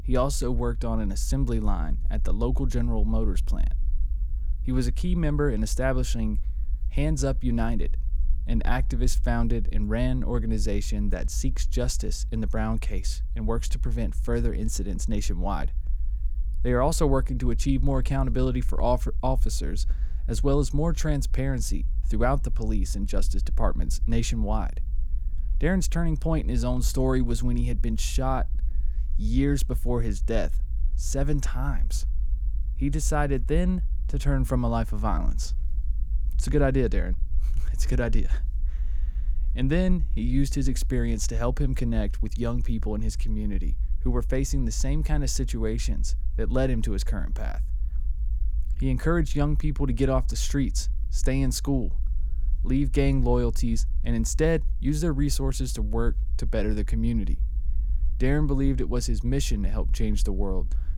He also worked on an assembly line at the local General Motors plant. He was a key member in establishing Hands Up United, an activist founded and ran organization that seeks justice in the Brown case and works to prevent further incidents nationwide. They are also working to achieve more accountability for officers as well as more transparency throughout the police and justice departments nationwide. Darren's turning point in his own story was when he had been shot years before his death, seven times. He decided then to turn from a life of violence. It's a good idea, Darren. It's a good idea. And then he used his experience to help him connect with young people in his community who were facing the same kind of situations that led him to his current path. He encouraged young people to get off the streets, stay in school. Leave gang loyalties and instead use their resources to work to better the community. Darren believed it was his mission to help change the world,